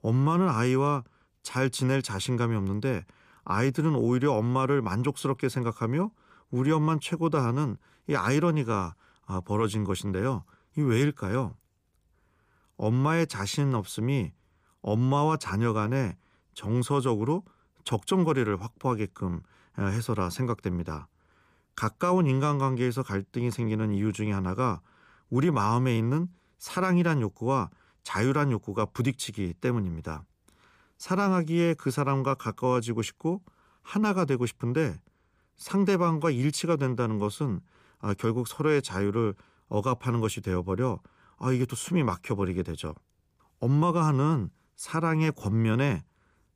엄마는 아이와 잘 지낼 자신감이 없는데. 아이들은 오히려 엄마를 만족스럽게 생각하며 우리 엄만 최고다 하는 이 아이러니가 벌어진 것인데요. 이 왜일까요? 엄마의 자신 없음이 엄마와 자녀 간에 정서적으로 적정 거리를 확보하게끔 해서라 생각됩니다. 가까운 인간 관계에서 갈등이 생기는 이유 중에 하나가 우리 마음에 있는 사랑이란 욕구와 자유란 욕구가 부딪치기 때문입니다. 사랑하기에 그 사람과 가까워지고 싶고 하나가 되고 싶은데 상대방과 일치가 된다는 것은 결국 서로의 자유를 억압하는 것이 되어버려 이게 또 숨이 막혀버리게 되죠. 엄마가 하는 사랑의 권면에